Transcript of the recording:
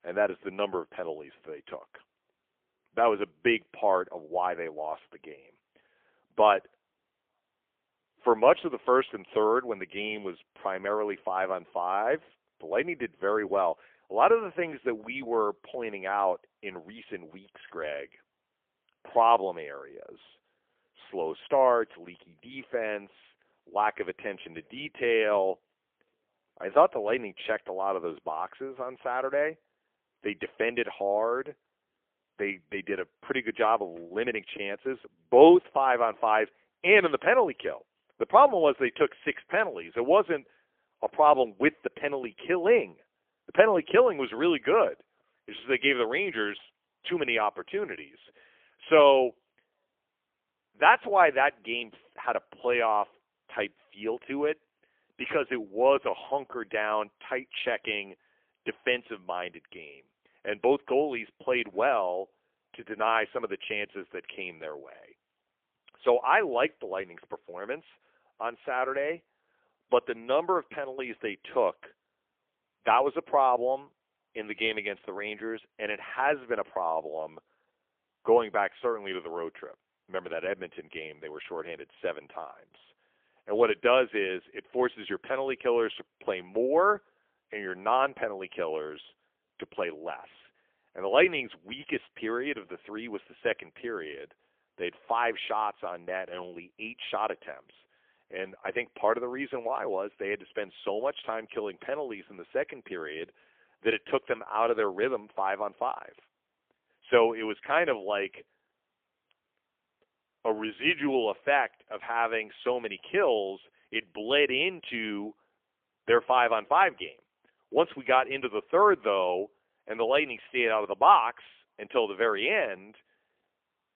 and that is the number of penalties that they took. That was a big part of why they lost the game. But for much of the first and third, when the game was primarily five on five, the Lightning did very well. A lot of the things that we were pointing out in recent weeks, Greg problem areas, slow starts, leaky defense, lack of attention to detail. I thought the Lightning checked a lot of those boxes on Saturday. They defended hard. They, they did a pretty good job of limiting chances, both five on five and in the penalty kill. The problem was they took six penalties. It wasn't a problem with the penalty killing. The penalty killing was really good. It's just they gave the Rangers too many opportunities. So that's why that game had a playoff type feel to it because it was a hunker down, tight checking, defensive minded game and both goalies played well to deny some of the chances that came their way. So I liked the Lightning's performance on Saturday, but the number of penalties they took, that was a problem in the game against the Rangers and it has been a problem going back certainly to the road trip. Remember that Edmonton game they were shorthanded 7 times. And what it does is it forces your penalty killers to play more and your non-penalty killers to play less. And the Lightning's weakest period of the three was the second period. They had five shots on net and only eight shot attempts. And I think part of the reason why was they had to spend so much time killing penalties in the second period that it took them out of their rhythm five on five. So it was kind of like a residual effect of having so many kills. It bled into their five on five game. Once we got into the third, though, and the Lightning stayed out of the box until the very end.